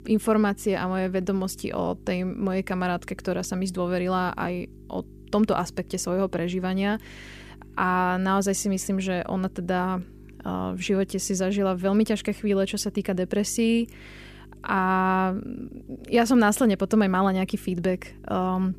informácie a moje vedomosti o tej mojej kamarátke, ktorá sa mi zdôverila aj o tomto aspekte svojho prežívania. A naozaj si myslím, že ona teda uh, v živote si zažila veľmi ťažké chvíle, čo sa týka depresií. A ja som následne potom aj mala nejaký feedback um,